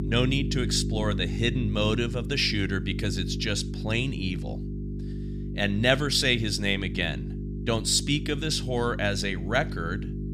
no need to explore the hidden motive of the shooter because it's just plain evil and never say his name again don't speak of this horror as a record